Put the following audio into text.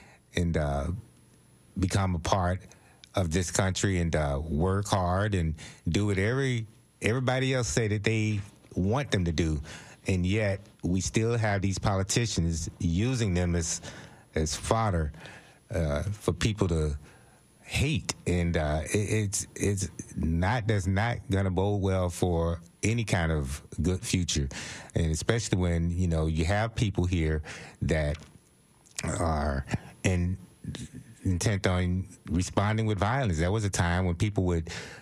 and uh, become a part of this country and uh, work hard and do what every, everybody else say that they want them to do, and yet we still have these politicians using them as as fodder uh, for people to hate, and uh, it, it's it's not that's not going to bode well for any kind of good future and especially when you know you have people here that are in, intent on responding with violence that was a time when people would